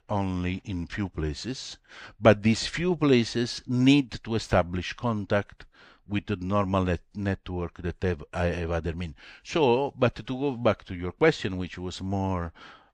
only in few places, but these few places need to establish contact with the normal net- network that have, I have other means. So, but to go back to your question, which was more